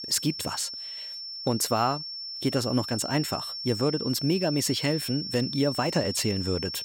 Es gibt was. Und zwar geht das auch noch ganz einfach. Ihr würdet uns megamäßig helfen, wenn ihr weitererzählen würdet,